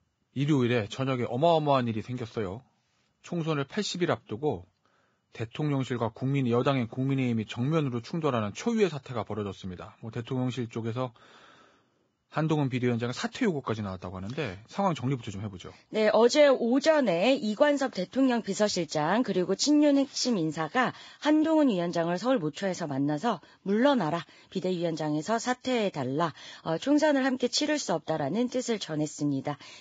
일요일에 저녁에 어마어마한 일이 생겼어요. 총선을 80일 앞두고 대통령실과 국민 여당인 국민의힘이 정면으로 충돌하는 초유의 사태가 벌어졌습니다. 뭐 대통령실 쪽에서 한동훈 비대위원장의 사퇴 요구까지 나왔다고 하는데 상황 정리부터 좀 해보죠. 네, 어제 오전에 이관섭 대통령 비서실장 그리고 친윤핵심 인사가 한동훈 위원장을 서울 모처에서 만나서 물러나라 비대위원장에서 사퇴해 달라 총선을 함께 치를 수 없다라는 뜻을 전했습니다.